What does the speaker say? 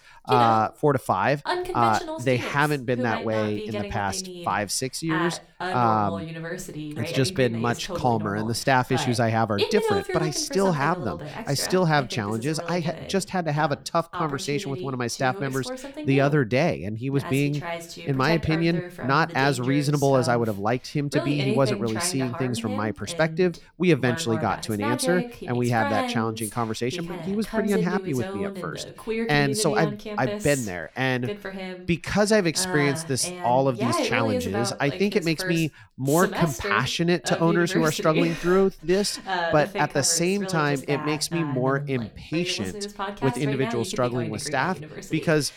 Uh 4 to 5. Uh they haven't been that way in the past 5-6 years. Um it's just been much calmer and the staff issues i have are different but i still have them i still have challenges i ha- just had to have a tough conversation with one of my staff members the other day and he was being in my opinion not as reasonable as i would have liked him to be he wasn't really seeing things from my perspective we eventually got to an answer and we had that challenging conversation but he was pretty unhappy with me at first and so i've i've been there and because I've experienced this, all of these challenges, I think it makes me more compassionate to owners who are struggling through this. But at the same time, it makes me more impatient with individuals struggling with staff because.